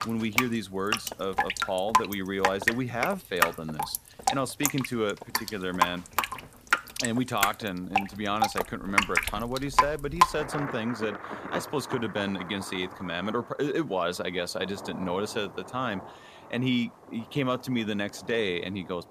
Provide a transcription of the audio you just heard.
when we hear these words of of paul that we realize that we have failed in this and i was speaking to a particular man and we talked and, and to be honest i couldn't remember a ton of what he said but he said some things that i suppose could have been against the eighth commandment or it was i guess i just didn't notice it at the time and he he came up to me the next day and he goes